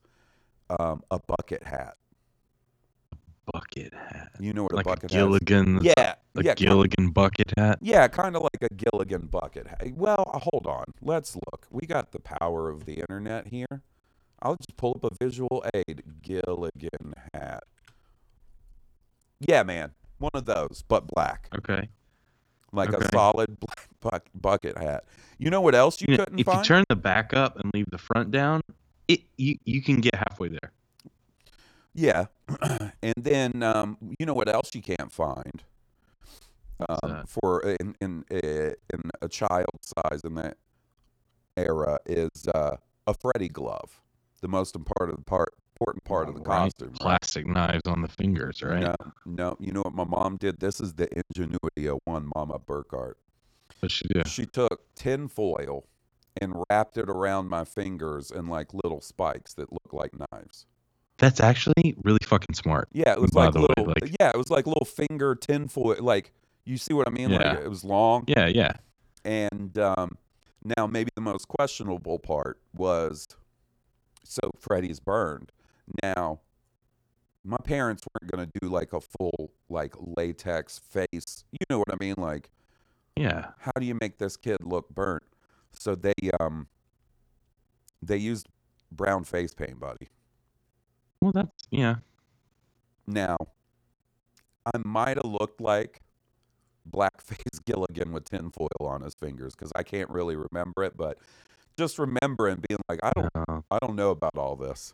um, a bucket hat. A bucket hat. You know what like a bucket a hat? Gilligan. D- yeah. yeah. Gilligan, Gilligan d- bucket hat. Yeah, kinda like a Gilligan bucket hat. Well, hold on. Let's look. We got the power of the internet here. I'll just pull up a visual aid. Gilligan hat. Yeah, man, one of those, but black. Okay, like okay. a solid black bucket hat. You know what else you, you know, couldn't? If find? If you turn the back up and leave the front down, it you you can get halfway there. Yeah, and then um, you know what else you can't find uh, for in in in a, in a child size in that era is uh, a Freddy glove. The most important part. Of the part Important part oh, of the costume, plastic right? knives on the fingers, right? No, no you know what my mom did. This is the ingenuity of one Mama Burkart. What she did? She took tin foil and wrapped it around my fingers in like little spikes that look like knives. That's actually really fucking smart. Yeah, it was like little, way, like... yeah, it was like little finger tin foil. Like you see what I mean? Yeah. Like it was long. Yeah, yeah. And um now maybe the most questionable part was so Freddie's burned. Now, my parents weren't gonna do like a full like latex face, you know what I mean? Like, yeah, how do you make this kid look burnt? So they um they used brown face paint, buddy. Well, that's yeah. Now, I might have looked like blackface Gilligan with tinfoil on his fingers because I can't really remember it, but just remember and being like, I don't, no. I don't know about all this.